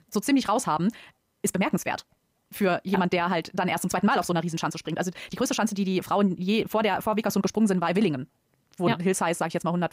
so ziemlich raus haben, ist bemerkenswert für jemand ja. der halt dann erst zum zweiten Mal auf so einer Riesenschanze springt. Also die größte Chance, die die Frauen je vor der vor Wickersund gesprungen sind, war Willingen, wo ja. Hills heißt sage ich jetzt mal,